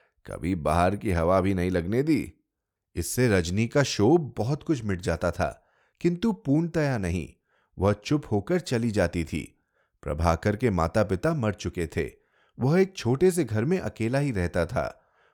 कभी बाहर की हवा भी नहीं लगने दी इससे रजनी का शोभ बहुत कुछ मिट जाता था किंतु पूर्णतया नहीं वह चुप होकर चली जाती थी प्रभाकर के माता पिता मर चुके थे वह एक छोटे से घर में अकेला ही रहता था